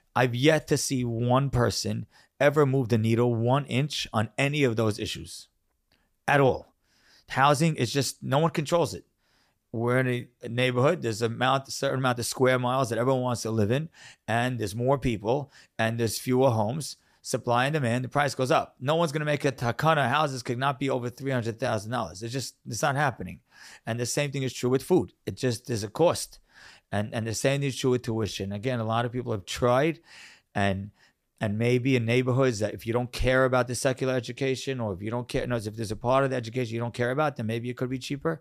I've yet to see one person ever move the needle one inch on any of those issues, at all. Housing is just no one controls it. We're in a neighborhood. There's a certain amount of square miles that everyone wants to live in, and there's more people, and there's fewer homes. Supply and demand, the price goes up. No one's going to make a takana. Houses could not be over $300,000. It's just, it's not happening. And the same thing is true with food. It just, is a cost. And and the same thing is true with tuition. Again, a lot of people have tried, and and maybe in neighborhoods that if you don't care about the secular education, or if you don't care, you know, if there's a part of the education you don't care about, then maybe it could be cheaper.